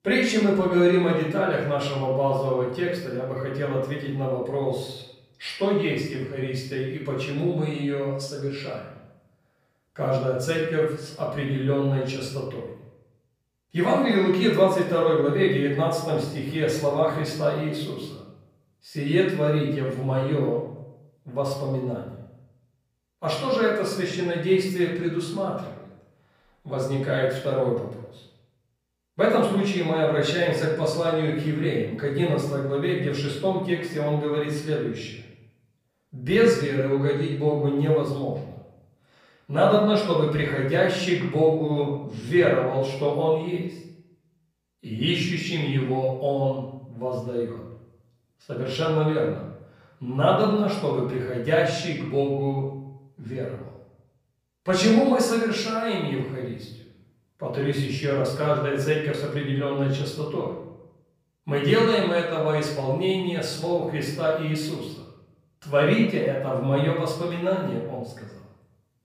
Прежде чем мы поговорим о деталях нашего базового текста, я бы хотел ответить на вопрос, что есть Евхаристия и почему мы ее совершаем. Каждая церковь с определенной частотой. Евангелие Луки, 22 главе, 19 стихе, слова Христа и Иисуса сие творите в мое воспоминание». А что же это священное действие предусматривает? Возникает второй вопрос. В этом случае мы обращаемся к посланию к евреям, к 11 главе, где в 6 тексте он говорит следующее. «Без веры угодить Богу невозможно. Надобно, чтобы приходящий к Богу веровал, что Он есть, и ищущим Его Он воздает». Совершенно верно. Надобно, чтобы приходящий к Богу веровал. Почему мы совершаем Евхаристию? Повторюсь еще раз, каждая церковь с определенной частотой. Мы делаем этого исполнение Слов Христа и Иисуса. Творите это в мое воспоминание, Он сказал.